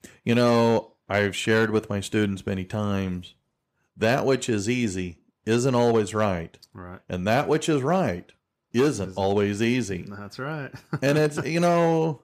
You know, I have shared with my students many times that which is easy isn't always right, right. and that which is right isn't, isn't always easy. That's right. and it's you know